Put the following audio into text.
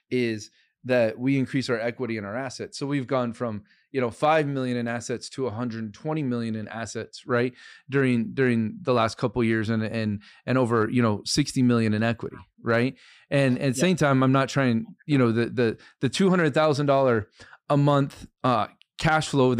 is that we increase our equity in our assets. So we've gone from you know five million in assets to 120 million in assets, right? During during the last couple of years and and and over you know 60 million in equity, right? And, and at the yeah. same time, I'm not trying you know the the the $200,000 a month uh, cash flow